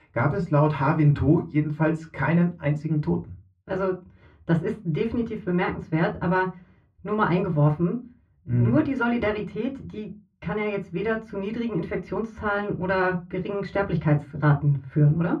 gab es laut Havinto jedenfalls keinen einzigen Toten. Also das ist definitiv bemerkenswert, aber nur mal eingeworfen, mhm. nur die Solidarität, die kann ja jetzt weder zu niedrigen Infektionszahlen oder geringen Sterblichkeitsraten führen, oder?